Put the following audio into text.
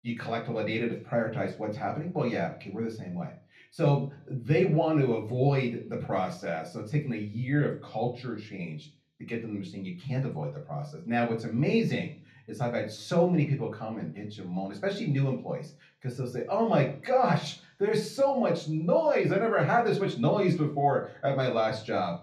you collect all the data to prioritize what's happening well yeah okay we're the same way so they want to avoid the process so it's taken a year of culture change to get them to understand you can't avoid the process. Now, what's amazing is I've had so many people come and pitch and moan, especially new employees, because they'll say, Oh my gosh, there's so much noise. I never had this much noise before at my last job.